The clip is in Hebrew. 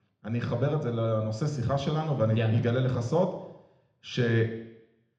אני אחבר את זה לנושא שיחה שלנו, ואני דיאנה. אגלה לך סוד.